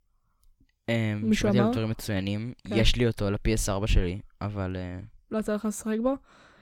Uh, מישהו אמר? יש לי דברים מצוינים, okay. יש לי אותו על ה-PS4 שלי, אבל... Uh... לא יצא לך לשחק בו?